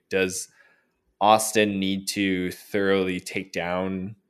Does Austin need to thoroughly take down